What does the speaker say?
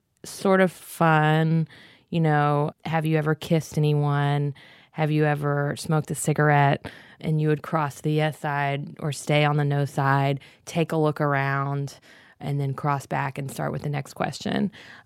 sort of fun, you know, have you ever kissed anyone? Have you ever smoked a cigarette? And you would cross the yes side or stay on the no side, take a look around, and then cross back and start with the next question.